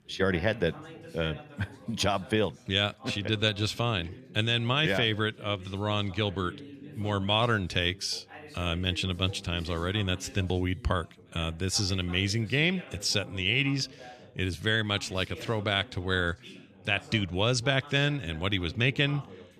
she already had that uh, job field. Yeah, she did that just fine. And then my yeah. favorite of the Ron Gilbert more modern takes uh, i mentioned a bunch of times already and that's thimbleweed park uh, this is an amazing game it's set in the 80s it is very much like a throwback to where that dude was back then and what he was making